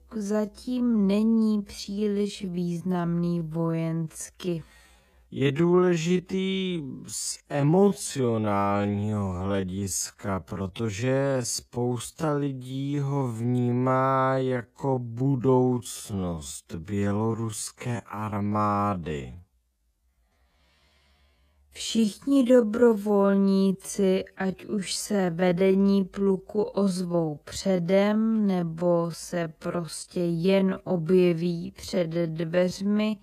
zatím není příliš významný vojensky. Je důležitý z emocionálního hlediska, protože spousta lidí ho vnímá jako budoucnost běloruské armády. Všichni dobrovolníci, ať už se vedení pluku ozvou předem, nebo se prostě jen objeví před dveřmi,